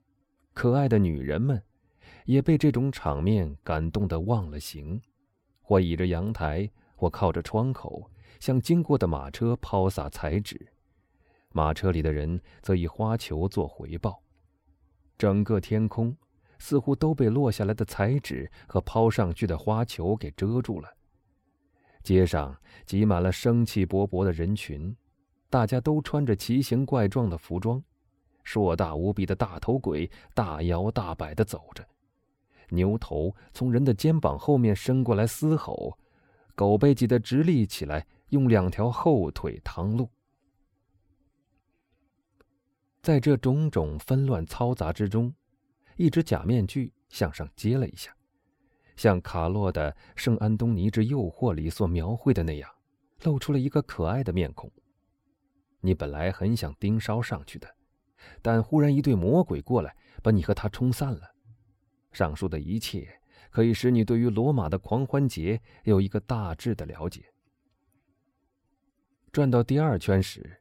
可爱的女人们也被这种场面感动得忘了形，或倚着阳台，或靠着窗口，向经过的马车抛洒彩纸。马车里的人则以花球做回报，整个天空似乎都被落下来的彩纸和抛上去的花球给遮住了。街上挤满了生气勃勃的人群，大家都穿着奇形怪状的服装，硕大无比的大头鬼大摇大摆地走着，牛头从人的肩膀后面伸过来嘶吼，狗被挤得直立起来，用两条后腿趟路。在这种种纷乱嘈杂之中，一只假面具向上接了一下，像卡洛的《圣安东尼之诱惑》里所描绘的那样，露出了一个可爱的面孔。你本来很想盯梢上去的，但忽然一对魔鬼过来，把你和他冲散了。上述的一切可以使你对于罗马的狂欢节有一个大致的了解。转到第二圈时